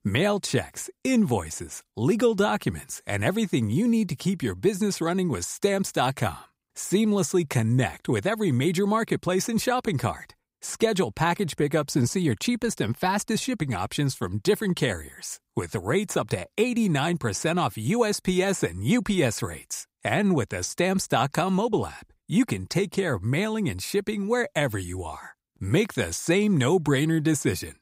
Mail checks, invoices, legal documents, and everything you need to keep your business running with Stamps.com seamlessly connect with every major marketplace and shopping cart. Schedule package pickups and see your cheapest and fastest shipping options from different carriers. With rates up to 89% off USPS and UPS rates. And with the Stamps.com mobile app, you can take care of mailing and shipping wherever you are. Make the same no brainer decision